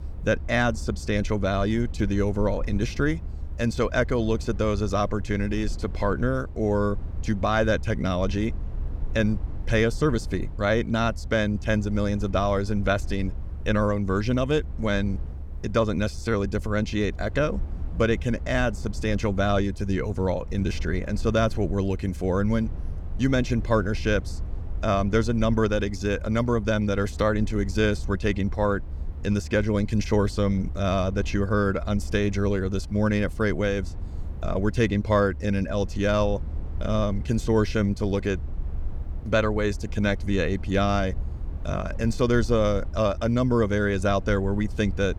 that add substantial value to the overall industry and so echo looks at those as opportunities to partner or to buy that technology and pay a service fee, right? Not spend tens of millions of dollars investing in our own version of it when it doesn't necessarily differentiate Echo, but it can add substantial value to the overall industry. And so that's what we're looking for. And when you mentioned partnerships, um, there's a number that exist, a number of them that are starting to exist. We're taking part in the scheduling consortium uh, that you heard on stage earlier this morning at FreightWaves. Uh, we're taking part in an LTL. Um, consortium to look at better ways to connect via API. Uh, and so there's a, a, a number of areas out there where we think that